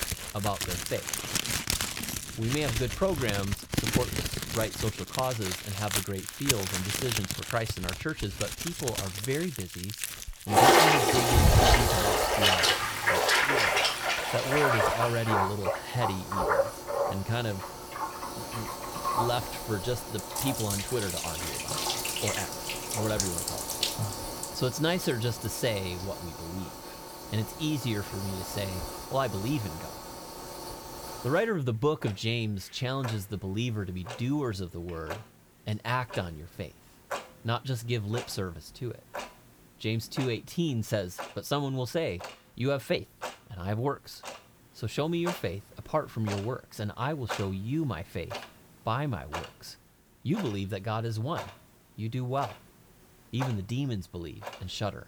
about their faith. We may have good programs, support the right social causes and have the great feels and decisions for Christ in our churches, but people are very busy and don't want to dig in too deep about theology. Like ugh, that word is already a little heady even and kind of left for just the people on Twitter to argue about or X or whatever you want to call it. So it's nicer just to say what we believe and it's easier for me to say well I believe in God. The writer of the book of James challenges the believer to be doers of the word and act on your faith not just give lip service to it. James 2:18 says but someone will say you have faith and I have works so show me your faith apart from your works and I will show you my faith by my works. You believe that God is one you do well even the demons believe and shudder.